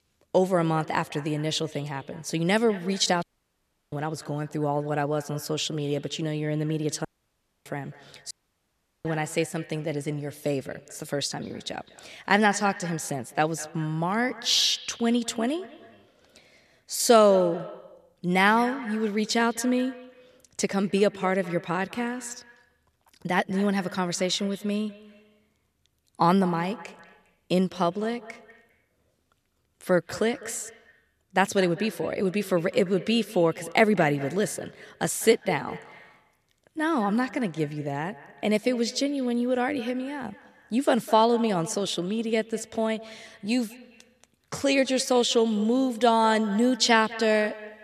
over a month after the initial thing happened, so you never reached out when I was going through all of what I was on social media. But you know, you're in the media telling friend. So when I say something that is in your favor. It's the first time you reach out. I've not talked to him since. That was March 2020. So now you would reach out to me to come be a part of your podcast. That you want to have a conversation with me on the mic in public. For clicks, that's what it would be for. It would be for it would be for because everybody would listen. A sit down? No, I'm not going to give you that. And if it was genuine, you would already hit me up. You've unfollowed me on social media at this point. You've cleared your social, moved on, new chapter.